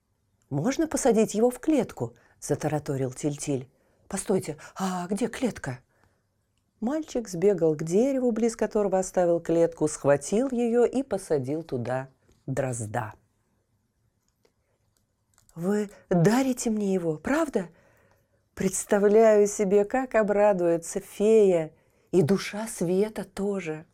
«Можно посадить его в клетку?» Затараторил Тильтиль. «Постойте, а где клетка?» Мальчик сбегал к дереву, близ которого оставил клетку, схватил ее и посадил туда дрозда. «Вы дарите мне его, правда?» «Представляю себе, как обрадуется фея!» И душа света тоже.